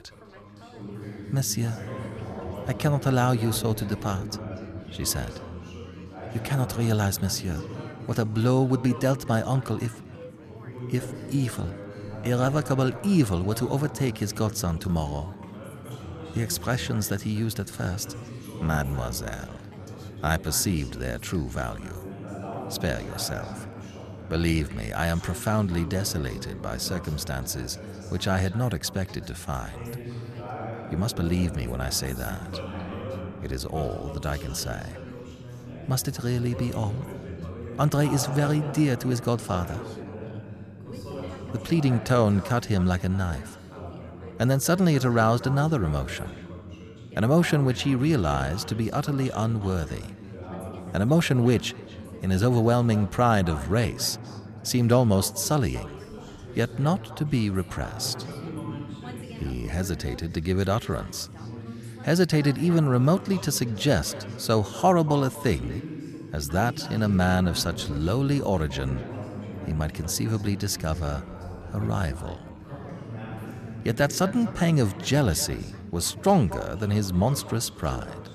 Monsieur, I cannot allow you so to depart, she said. You cannot realize, Monsieur, what a blow would be dealt my uncle if. if evil, irrevocable evil, were to overtake his godson to morrow. The expressions that he used at first, Mademoiselle, I perceived their true value. Spare yourself. Believe me, I am profoundly desolated by circumstances which I had not expected to find. You must believe me when I say that. It is all that I can say. Must it really be all? Andre is very dear to his godfather. The pleading tone cut him like a knife, and then suddenly it aroused another emotion, an emotion which he realized to be utterly unworthy, an emotion which, in his overwhelming pride of race, seemed almost sullying, yet not to be repressed. He hesitated to give it utterance, hesitated even remotely to suggest so horrible a thing as that in a man of such lowly origin he might conceivably discover a rival. Yet that sudden pang of jealousy was stronger than his monstrous pride.